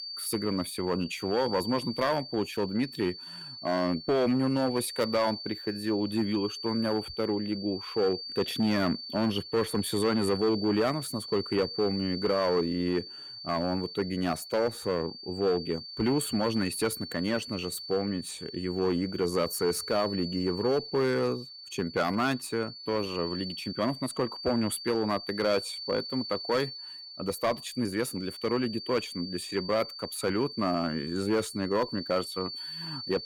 сыграно всего ничего. Возможно, травм получил Дмитрий. Помню новость, когда он приходил, удивило, что он у меня во вторую лигу ушел. Точнее, он же в прошлом сезоне за Волгу Ульяновс, насколько я помню, играл и а он в итоге не остался в Волге. Плюс можно, естественно, конечно же, вспомнить его игры за ЦСКА в Лиге Европы, в чемпионате, тоже в Лиге Чемпионов, насколько помню, успел он отыграть, поэтому такой достаточно известный, для второй лиги точно, для серебраток абсолютно известный игрок, мне кажется. Я